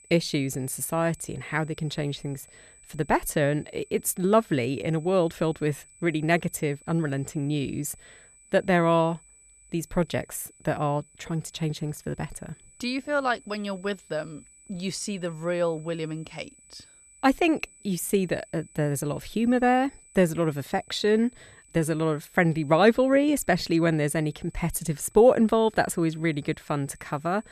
issues in society and how they can change things for the better. And it's lovely in a world filled with really negative, unrelenting news that there are these projects that are trying to change things for the better. Do you feel like when you're with them, you see the real William and Kate? I think you see that there's a lot of humour there, there's a lot of affection there's a lot of friendly rivalry especially when there's any competitive sport involved that's always really good fun to cover